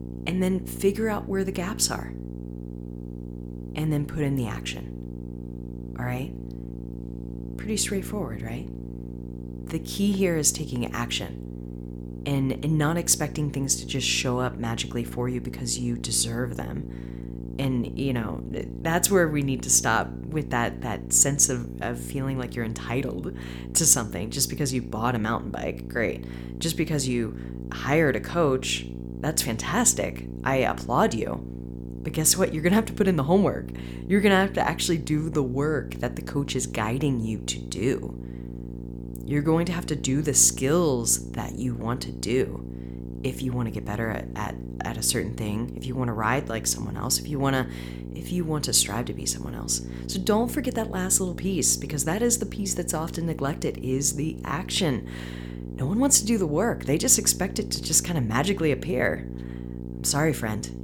And then figure out where the gaps are. And then put in the action. All right? Pretty straightforward, right? The key here is taking action and, and not expecting things to just show up magically for you because you deserve them. And you know that's where we need to stop with that that sense of of feeling like you're entitled to something just because you bought a mountain bike, great. Just because you hired a coach, that's fantastic. I applaud you. But guess what? You're gonna have to put in the homework. You're gonna have to actually do the work that the coach is guiding you to do. You're going to have to do the skills that you want to do if you want to get better at at at a certain thing, if you want to ride like someone else, if you want to if you want to strive to be someone else. So don't forget that last little piece because that is the piece that's often neglected is the action. No one wants to do the work. They just expect it to just kind of magically appear. I'm sorry, friend.